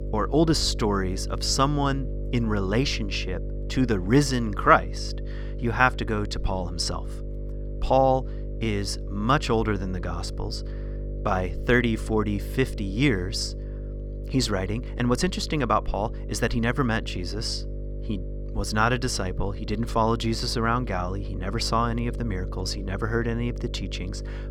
or oldest stories of someone in relationship to the risen Christ, you have to go to Paul himself. Paul is much older than the Gospels by 30, 40, 50 years. He's writing. And what's interesting about Paul is that he never met Jesus. Was not a disciple. He didn't follow Jesus around Galilee. He never saw any of the miracles. He never heard any of the teachings.